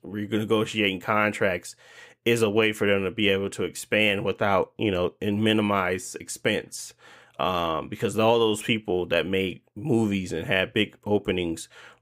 renegotiating contracts is a way for them to be able to expand without you know and minimize expense Um because all those people that make movies and have big openings